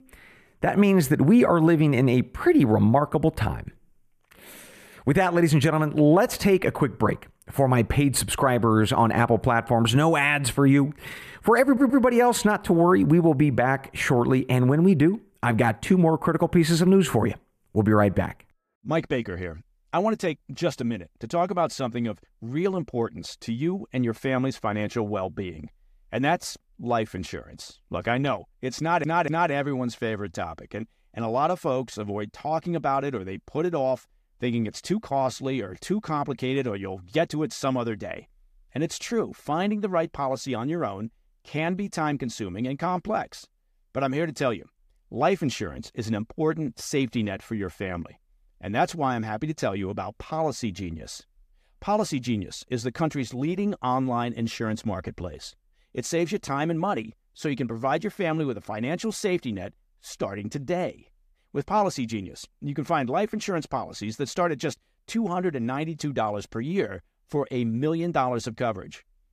that means that we are living in a pretty remarkable time. With that, ladies and gentlemen, let's take a quick break for my paid subscribers on Apple platforms. No ads for you. For everybody else, not to worry, we will be back shortly. And when we do, I've got two more critical pieces of news for you. We'll be right back. Mike Baker here. I want to take just a minute to talk about something of real importance to you and your family's financial well being, and that's life insurance. Look, I know it's not everyone's favorite topic, and, and a lot of folks avoid talking about it or they put it off thinking it's too costly or too complicated or you'll get to it some other day. And it's true, finding the right policy on your own can be time consuming and complex. But I'm here to tell you. Life insurance is an important safety net for your family. And that's why I'm happy to tell you about Policy Genius. Policy Genius is the country's leading online insurance marketplace. It saves you time and money so you can provide your family with a financial safety net starting today. With Policy Genius, you can find life insurance policies that start at just $292 per year for a million dollars of coverage.